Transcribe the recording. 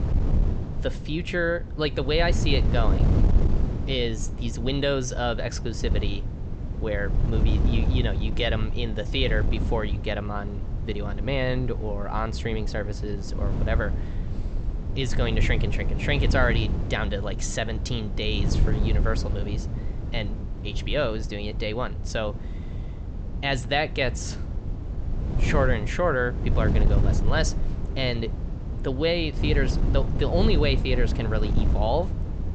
the future like the way i see it going is these windows of exclusivity where movie you, you know you get them in the theater before you get them on video on demand or on streaming services or whatever is going to shrink and shrink and shrink. It's already down to like 17 days for universal movies and HBO is doing it day 1. So as that gets shorter and shorter, people are going to go less and less and the way theaters the, the only way theaters can really evolve